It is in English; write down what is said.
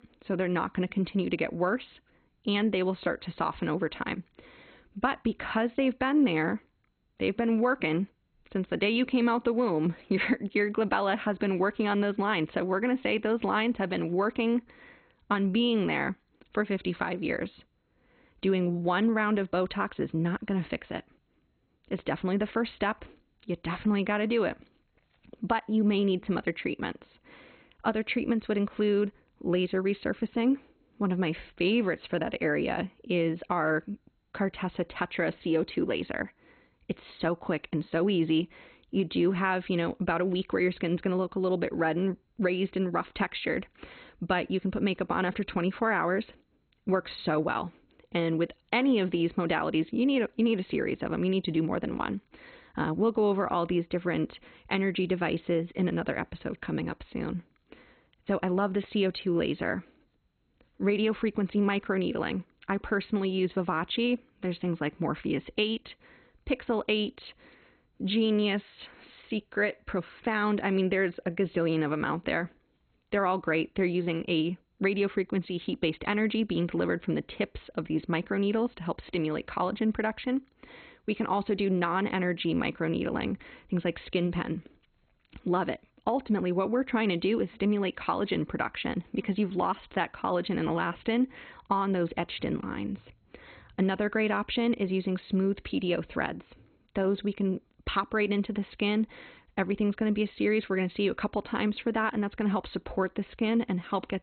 so they're not going to continue to get worse and they will start to soften over time. But because they've been there, they've been working since the day you came out the womb your, your glabella has been working on those lines so we're going to say those lines have been working on being there for 55 years doing one round of botox is not going to fix it it's definitely the first step you definitely got to do it but you may need some other treatments other treatments would include laser resurfacing one of my favorites for that area is our cartessa tetra co2 laser it's so quick and so easy. You do have, you know, about a week where your skin's gonna look a little bit red and raised and rough textured, but you can put makeup on after 24 hours. Works so well. And with any of these modalities, you need a, you need a series of them. You need to do more than one. Uh, we'll go over all these different energy devices in another episode coming up soon. So I love the CO2 laser, radio frequency microneedling. I personally use Vivace, there's things like Morpheus 8. Pixel eight, genius, secret, profound. I mean there's a gazillion of them out there. They're all great. They're using a radio frequency heat-based energy being delivered from the tips of these microneedles to help stimulate collagen production. We can also do non-energy microneedling, things like skin pen. Love it. Ultimately, what we're trying to do is stimulate collagen production because you've lost that collagen and elastin on those etched in lines. Another great option is using smooth PDO threads. Those we can pop right into the skin. Everything's gonna be a series. We're gonna see you a couple times for that, and that's gonna help support the skin and help